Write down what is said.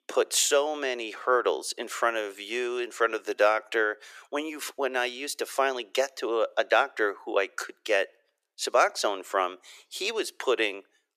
put so many hurdles in front of you in front of the doctor when you when i used to finally get to a, a doctor who i could get suboxone from he was putting